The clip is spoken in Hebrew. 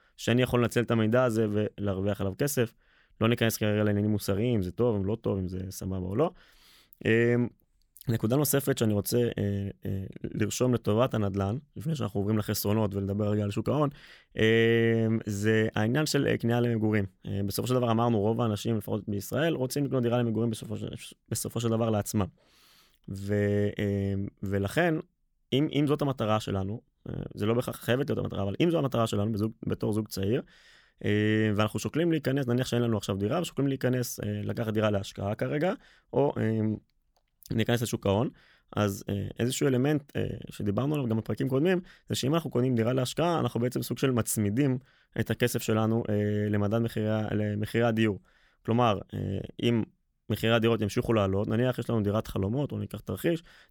שאני יכול לנצל את המידע הזה ולהרוויח עליו כסף. לא ניכנס כרגע לעניינים מוסריים, אם זה טוב, אם לא טוב, אם זה סבבה או לא. אה, נקודה נוספת שאני רוצה אה, אה, לרשום לטובת הנדל"ן, לפני שאנחנו עוברים לחסרונות ולדבר רגע על שוק ההון, אה, זה העניין של אה, קנייה למגורים. אה, בסופו של דבר אמרנו, רוב האנשים, לפחות בישראל, רוצים לקנות דירה למגורים בסופו, ש... בסופו של דבר לעצמם. אה, ולכן, אם, אם זאת המטרה שלנו, אה, זה לא בהכרח חייבת להיות המטרה, אבל אם זו המטרה שלנו, בזוג, בתור זוג צעיר, אה, ואנחנו שוקלים להיכנס, נניח שאין לנו עכשיו דירה, ושוקלים להיכנס, אה, לקחת דירה להשקעה כרגע, או... אה, ניכנס לשוק ההון אז איזשהו אלמנט אה, שדיברנו עליו גם בפרקים קודמים זה שאם אנחנו קונים דירה להשקעה אנחנו בעצם סוג של מצמידים את הכסף שלנו אה, למדד מחירי הדיור. כלומר אה, אם מחירי הדירות ימשיכו לעלות נניח יש לנו דירת חלומות בוא ניקח תרחיש